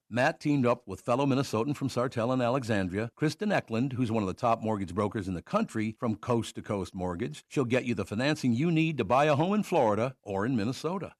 Matt teamed up with fellow Minnesotan from Sartell and Alexandria, Kristen Eckland, who's one of the top mortgage brokers in the country from coast to coast mortgage. She'll get you the financing you need to buy a home in Florida or in Minnesota.